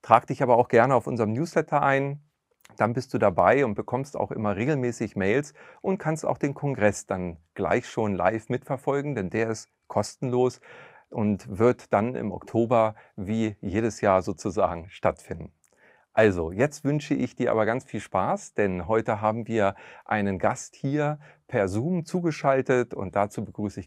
Trag dich aber auch gerne auf unserem Newsletter ein, dann bist du dabei und bekommst auch immer regelmäßig Mails und kannst auch den Kongress dann gleich schon live mitverfolgen, denn der ist kostenlos und wird dann im Oktober wie jedes Jahr sozusagen stattfinden. Also, jetzt wünsche ich dir aber ganz viel Spaß, denn heute haben wir einen Gast hier per Zoom zugeschaltet und dazu begrüße